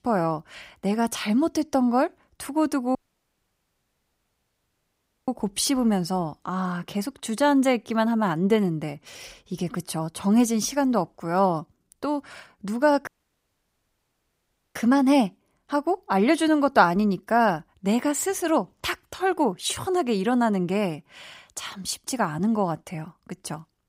내가 잘못했던 걸 두고두고 두고 곱씹으면서, 아, 계속 주저앉아있기만 하면 안 되는데, 이게 그쵸. 정해진 시간도 없고요. 또, 누가 그만해! 하고 알려주는 것도 아니니까, 내가 스스로 탁 털고 시원하게 일어나는 게참 쉽지가 않은 것 같아요. 그쵸.